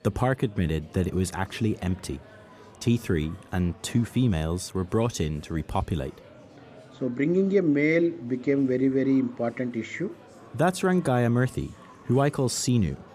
the park admitted that it was actually empty. T3 and two females were brought in to repopulate. So bringing a male became a very, very important issue. That's Rangaya Murthy, who I call Sinu.